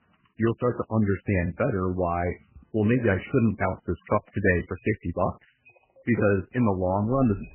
you'll start to understand better why. Well, maybe I shouldn't bounce this truck today for 50 bucks because, in the long run, this